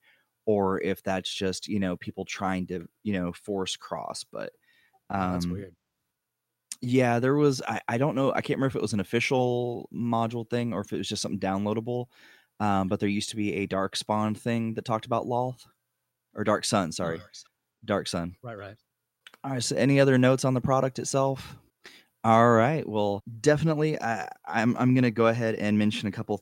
or if that's just, you know, people trying to, you know, force cross. But um, that's weird. Yeah, there was, I, I don't know, I can't remember if it was an official module thing or if it was just something downloadable. Um, but there used to be a Dark Spawn thing that talked about Loth or Dark Sun, sorry. Dark Sun. Dark Sun. Right, right. All right. So, any other notes on the product itself? All right. Well, definitely, I, I'm I'm gonna go ahead and mention a couple